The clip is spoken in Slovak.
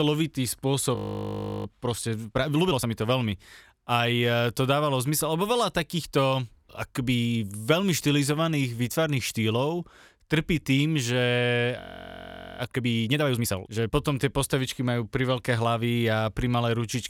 spôsob, proste, pra, sa mi to veľmi. Aj to dávalo zmysel, lebo veľa takýchto akby veľmi štilizovaných výtvarných štýlov trpí tým, že akoby nedávajú zmysel. Že potom tie postavičky majú pri veľké hlavy a pri malé